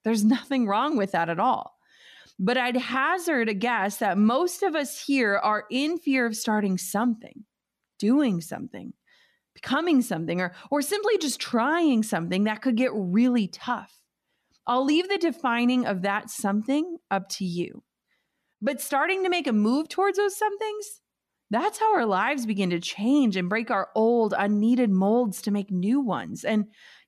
There's nothing wrong with that at all. But I'd hazard a guess that most of us here are in fear of starting something, doing something becoming something or, or simply just trying something that could get really tough i'll leave the defining of that something up to you but starting to make a move towards those somethings that's how our lives begin to change and break our old unneeded molds to make new ones and